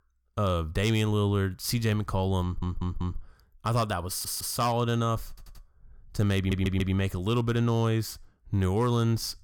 of Damian Lillard, CJ McCollum, I thought that was solid enough to maybe make a little bit of noise. New Orleans